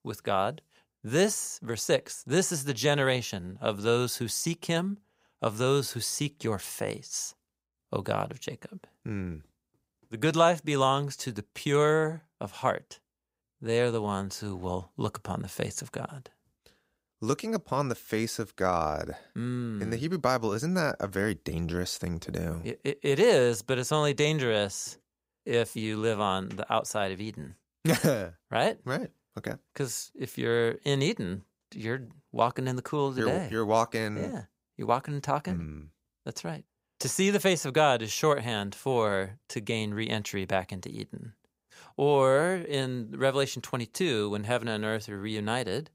with God. This, verse 6, this is the generation of those who seek him, of those who seek your face, O God of Jacob. Mm. The good life belongs to the pure of heart. They are the ones who will look upon the face of God. Looking upon the face of God mm. in the Hebrew Bible, isn't that a very dangerous thing to do? It, it, it is, but it's only dangerous if you live on the outside of Eden. right? Right. Okay. Because if you're in Eden, you're walking in the cool of the you're, day. You're walking. Yeah. You're walking and talking. Mm. That's right. To see the face of God is shorthand for to gain re entry back into Eden. Or in Revelation twenty two, when heaven and earth are reunited,